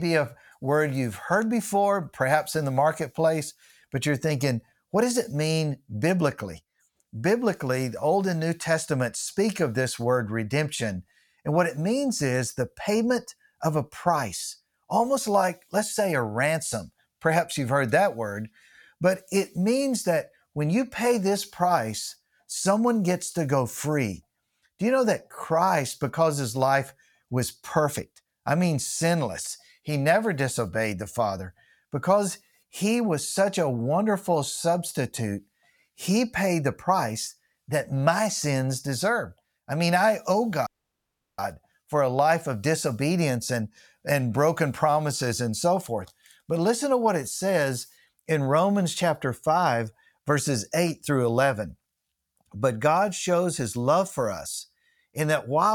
a word you've heard before, perhaps in the marketplace, but you're thinking, what does it mean biblically? Biblically, the Old and New Testament speak of this word redemption. And what it means is the payment of a price, almost like, let's say, a ransom. Perhaps you've heard that word. But it means that when you pay this price, someone gets to go free. Do you know that Christ, because his life was perfect, I mean, sinless, he never disobeyed the father because he was such a wonderful substitute. He paid the price that my sins deserved. I mean, I owe God for a life of disobedience and, and broken promises and so forth. But listen to what it says in Romans chapter five, verses eight through 11. But God shows his love for us in that